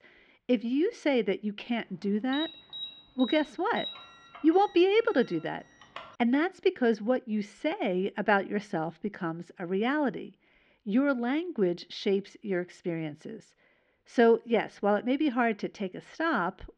If you say that you can't do that, well guess what? You won't be able to do that. And that's because what you say about yourself becomes a reality. Your language shapes your experiences. So, yes, while it may be hard to take a stop.